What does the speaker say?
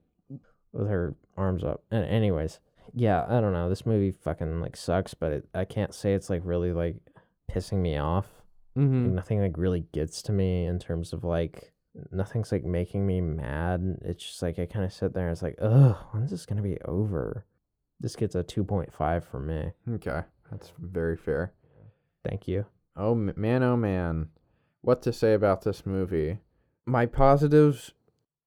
with her arms up and anyways yeah I don't know this movie fucking like sucks but it, I can't say it's like really like pissing me off mm-hmm. like, nothing like really gets to me in terms of like nothing's like making me mad it's just like I kind of sit there and it's like oh when's this gonna be over. This gets a 2.5 for me. Okay. That's very fair. Thank you. Oh, man oh man. What to say about this movie? My positives